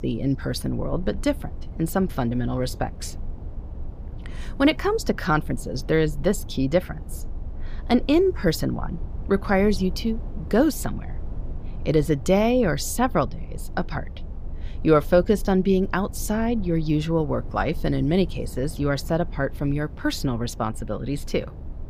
the in person world, but different in some fundamental respects. When it comes to conferences, there is this key difference. An in person one requires you to go somewhere. It is a day or several days apart. You are focused on being outside your usual work life, and in many cases, you are set apart from your personal responsibilities, too.